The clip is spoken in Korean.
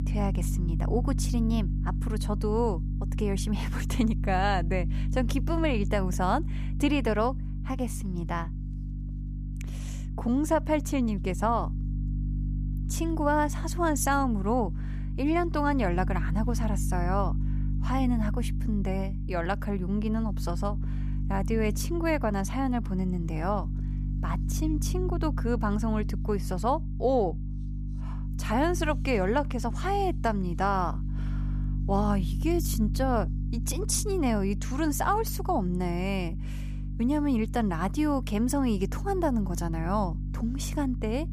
되야겠습니다. 오구7이님 앞으로 저도 어떻게 열심히 해볼 테니까 네, 전 기쁨을 일단 우선 드리도록 하겠습니다. 공사팔칠님께서 친구와 사소한 싸움으로 1년 동안 연락을 안 하고 살았어요. 화해는 하고 싶은데 연락할 용기는 없어서 라디오에 친구에 관한 사연을 보냈는데요. 마침 친구도 그 방송을 듣고 있어서 오 자연스럽게 연락해서 화해했답니다. 와, 이게 진짜 이 찐친이네요. 이 둘은 싸울 수가 없네. 왜냐면 일단 라디오 갬성이 이게 통한다는 거잖아요.